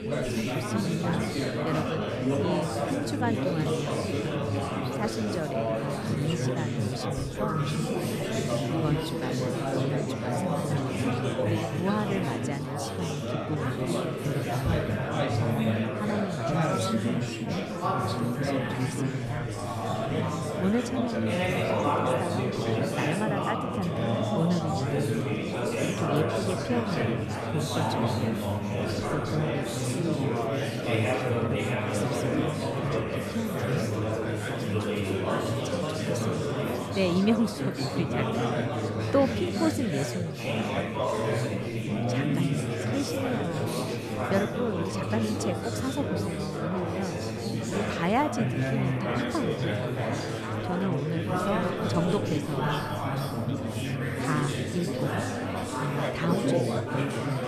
오늘 참 좋습니다. 여러분 이한 주간 동안의 사순절에이긴 시간을 오시면서 또 이번 주간은 고난주간 성금요일, 그리고 부활을 맞이하는 시간의 기쁨으로 우리가 정말 하나님 안에서 승리하시는 여러분들 되시면 좋겠습니다. 오늘 찬양은 되게 따뜻했어요. 날마다 따뜻한데 오늘은 유난히 더 이렇게 예쁘게 피어나는 봄꽃처럼 그 부활의 주님이 우리들에게 여러분의 가슴속에 아름답게 피어나는 그런 한 주간 되면 참 좋겠습니다. 네, 이명숙 우리 작가님 또핀 꽃은 예수님 같아요. 크, 작가님은 틀리시네요. 여러분 우리 작가님 책꼭 사서 보세요. 왜냐하면 이게 봐야지 느낌이 더 팍팍 오거든요. 저는 오늘 가서 정독해서 다 읽고 다음 주에 여러분께